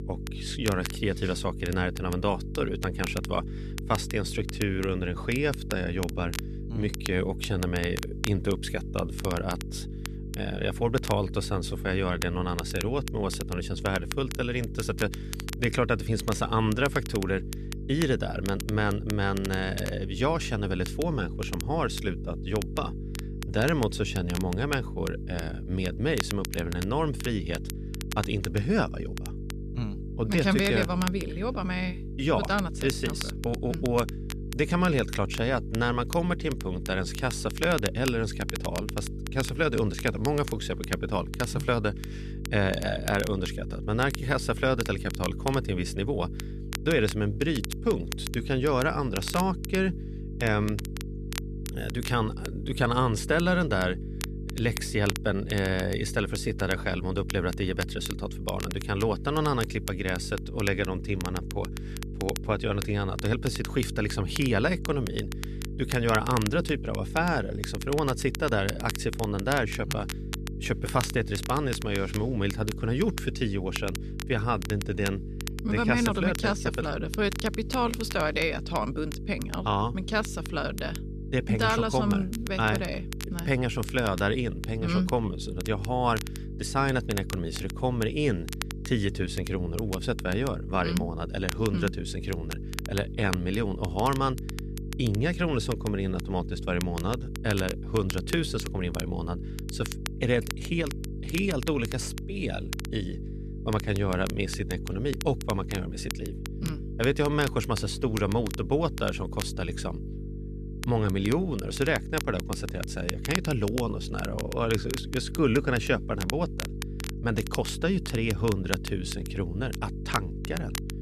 och göra kreativa saker i närheten av en dator, utan kanske att vara fast i en struktur under en chef där jag jobbar mm. mycket och känner mig inte uppskattad för att eh, jag får betalt och sen så får jag göra det någon annan säger åt mig oavsett om det känns värdefullt eller inte. Så att jag, det är klart att det finns massa andra faktorer i det där, men, men, men eh, jag känner väldigt få människor som har slutat jobba. Däremot så känner jag många människor eh, med mig som upplever en enorm frihet att inte behöva jobba. Man mm. kan välja vad man vill jobba med. Ja, på något annat Ja, precis. Mm. Och, och, och det kan man helt klart säga att när man kommer till en punkt där ens kassaflöde eller ens kapital, fast kassaflöde är underskattat, många fokuserar på kapital, kassaflöde mm. eh, är underskattat, men när kassaflödet eller kapital kommer till en viss nivå, då är det som en brytpunkt. Du kan göra andra saker, eh, du, kan, du kan anställa den där läxhjälpen eh, istället för att sitta där själv och du upplever att det ger bättre resultat för barnen. Du kan låta någon annan klippa gräset och lägga de timmarna på, på, på att göra någonting annat. och Helt plötsligt skiftar liksom hela ekonomin. Du kan göra andra typer av affärer. Liksom, Från att, att sitta där, aktiefonden där, köpa, mm. köpa fastigheter i Spanien som jag gör som jag omöjligt hade kunnat gjort för tio år sedan. Vi hade inte den kassaflödet. Men vad menar du med kassaflöde? För ett kapital det är att ha en bunt pengar. Ja. Men kassaflöde? Det är pengar det är alla som, som kommer. Vet Nej. Pengar som flödar in, pengar mm. som kommer. Så att jag har designat min ekonomi så det kommer in 10 000 kronor oavsett vad jag gör varje mm. månad eller 100 000 mm. kronor eller en miljon. Och har man inga kronor som kommer in automatiskt varje månad eller 100 000 som kommer in varje månad så är det ett helt, helt olika spel i vad man kan göra med sin ekonomi och vad man kan göra med sitt liv. Mm. Jag vet jag har människors massa stora motorbåtar som kostar liksom många miljoner. Så räknar jag på det och konstaterar att här, jag kan ju ta lån och sådär. Och, och liksom, jag skulle kunna köpa den här båten. Men det kostar ju 300 000 kronor att tanka den.